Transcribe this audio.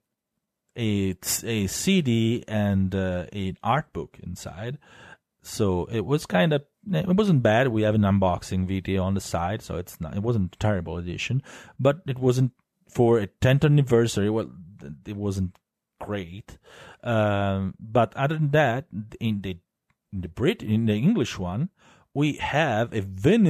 it's um, a, a cd and uh, an art book inside so it was kind of it wasn't bad we have an unboxing video on the side so it's not it wasn't a terrible edition but it wasn't for a 10th anniversary well it wasn't great um, but other than that in the in the Brit in the English one we have a